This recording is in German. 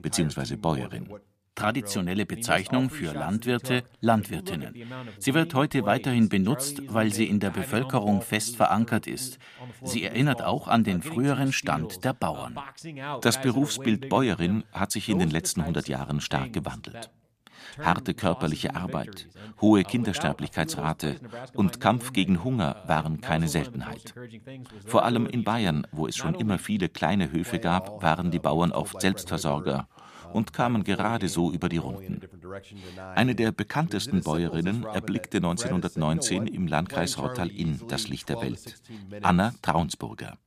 bzw. Bäuerin. Traditionelle Bezeichnung für Landwirte, Landwirtinnen. Sie wird heute weiterhin benutzt, weil sie in der Bevölkerung fest verankert ist. Sie erinnert auch an den früheren Stand der Bauern. Das Berufsbild Bäuerin hat sich in den letzten 100 Jahren stark gewandelt. Harte körperliche Arbeit, Hohe Kindersterblichkeitsrate und Kampf gegen Hunger waren keine Seltenheit. Vor allem in Bayern, wo es schon immer viele kleine Höfe gab, waren die Bauern oft Selbstversorger und kamen gerade so über die Runden. Eine der bekanntesten Bäuerinnen erblickte 1919 im Landkreis Rottal-Inn das Licht der Welt: Anna Traunsburger.